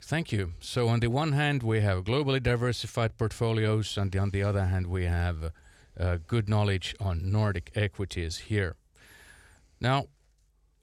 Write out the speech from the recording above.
Thank you. So, on the one hand, we have globally diversified portfolios, and on the other hand, we have uh, good knowledge on Nordic equities here. Now,